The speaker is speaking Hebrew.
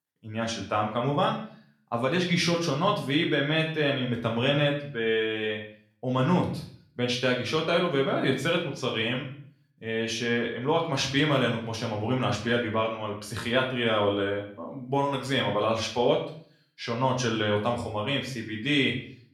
עניין של טעם כמובן, אבל יש גישות שונות והיא באמת, אני מתמרנת באומנות בין שתי הגישות האלו, ובאמת באמת יוצרת מוצרים שהם לא רק משפיעים עלינו כמו שהם אמורים להשפיע, דיברנו על פסיכיאטריה או על... בואו לא נגזים, אבל על השפעות שונות של אותם חומרים, CBD,